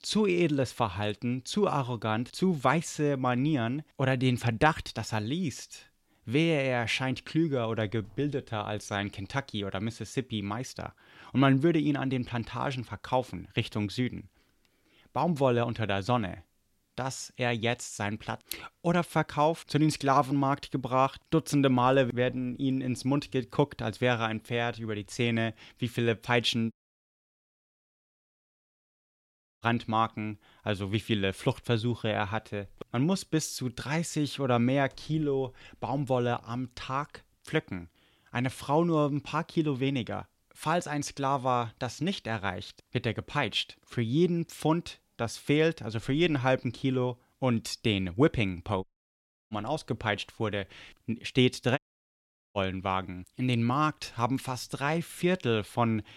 zu edles Verhalten, zu arrogant, zu weiße Manieren oder den Verdacht, dass er liest, Wehe, er scheint klüger oder gebildeter als sein Kentucky- oder Mississippi-Meister, und man würde ihn an den Plantagen verkaufen, Richtung Süden. Baumwolle unter der Sonne, dass er jetzt sein Platz oder verkauft, zu den Sklavenmarkt gebracht. Dutzende Male werden ihn ins Mund geguckt, als wäre ein Pferd über die Zähne, wie viele Peitschenschläge Brandmarken, also wie viele Fluchtversuche er hatte. Man muss bis zu 30 oder mehr Kilo Baumwolle am Tag pflücken. Eine Frau nur ein paar Kilo weniger. Falls ein Sklaver das nicht erreicht, wird er gepeitscht. Für jeden Pfund, das fehlt, also für jeden halben Kilo, und den Whipping Post, man ausgepeitscht wurde, steht direkt Baumwollenwagen. In den Markt haben fast drei Viertel von